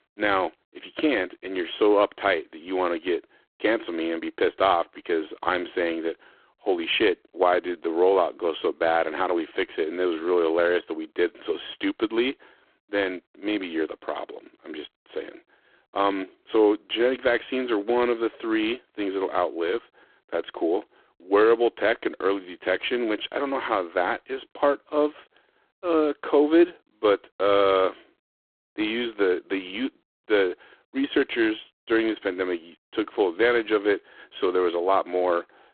Now, if you can't, and you're so uptight that you want to get cancel me and be pissed off because I'm saying that. Holy shit! Why did the rollout go so bad? And how do we fix it? And it was really hilarious that we did it so stupidly. Then maybe you're the problem. I'm just saying. Um, so genetic vaccines are one of the three things that'll outlive. That's cool. Wearable tech and early detection, which I don't know how that is part of uh, COVID, but uh, they use the the youth. The researchers during this pandemic took full advantage of it, so there was a lot more.